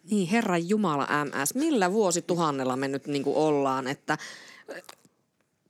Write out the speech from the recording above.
Niin, Herra Jumala MS. Millä vuosituhannella me nyt niin ollaan? Että...